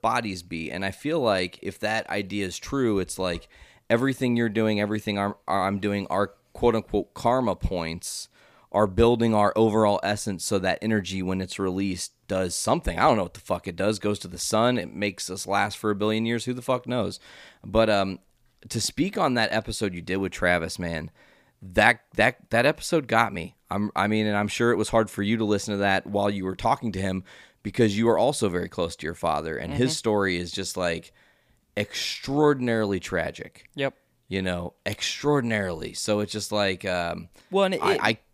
bodies be? And I feel like if that idea is true, it's like everything you're doing, everything I'm I'm doing, are quote unquote karma points. Are building our overall essence so that energy when it's released does something. I don't know what the fuck it does. Goes to the sun. It makes us last for a billion years. Who the fuck knows? But um, to speak on that episode you did with Travis, man, that that that episode got me. I'm I mean, and I'm sure it was hard for you to listen to that while you were talking to him because you are also very close to your father, and mm-hmm. his story is just like extraordinarily tragic. Yep. You know, extraordinarily. So it's just like um. Well, and it, I. I-